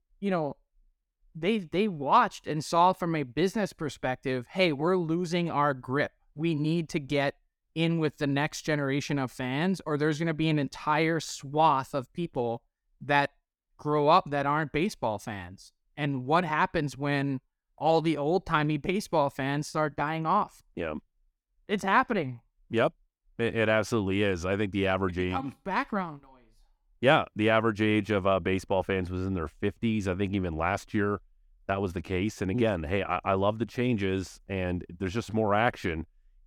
you know they they watched and saw from a business perspective hey we're losing our grip we need to get in with the next generation of fans or there's going to be an entire swath of people that grow up that aren't baseball fans and what happens when all the old-timey baseball fans start dying off yeah it's happening yep it, it absolutely is I think the average background noise yeah, the average age of uh, baseball fans was in their fifties. I think even last year, that was the case. And again, hey, I, I love the changes, and there's just more action,